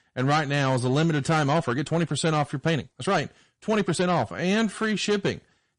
and right now as a limited time offer get 20% off your painting that's right 20% off and free shipping